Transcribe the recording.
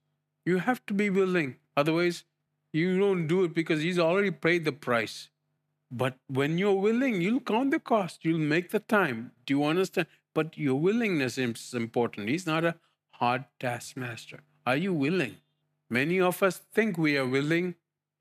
You have to be willing. Otherwise, you don't do it because he's already paid the price. But when you're willing, you'll count the cost, you'll make the time. Do you understand? But your willingness is important. He's not a hard taskmaster. Are you willing? Many of us think we are willing.